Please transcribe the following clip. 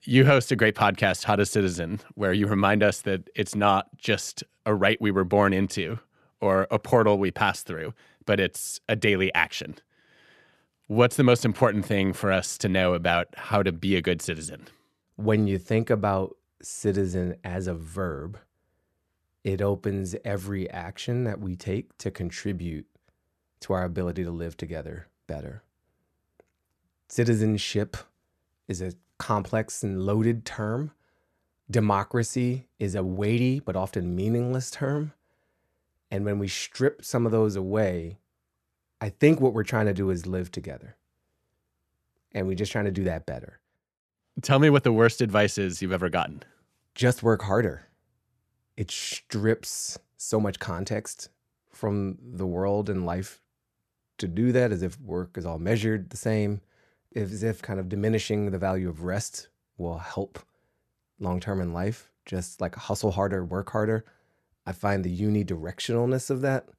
you host a great podcast, how to citizen, where you remind us that it's not just a right we were born into or a portal we pass through, but it's a daily action. what's the most important thing for us to know about how to be a good citizen? when you think about citizen as a verb, it opens every action that we take to contribute to our ability to live together better. citizenship is a Complex and loaded term. Democracy is a weighty but often meaningless term. And when we strip some of those away, I think what we're trying to do is live together. And we're just trying to do that better. Tell me what the worst advice is you've ever gotten. Just work harder. It strips so much context from the world and life to do that as if work is all measured the same. As if kind of diminishing the value of rest will help long term in life, just like hustle harder, work harder. I find the unidirectionalness of that